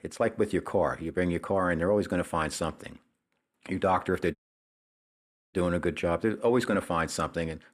it's like with your car. You bring your car in, they're always going to find something. Your doctor, if they're doing a good job, they're always going to find something and